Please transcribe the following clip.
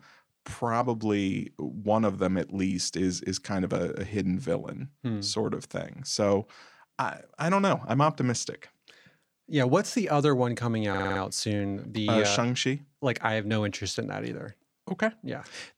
probably one of them at least is is kind of a, a hidden villain hmm. sort of thing so i i don't know i'm optimistic yeah what's the other one coming out soon the uh, uh, Shang-Chi. like i have no interest in that either okay yeah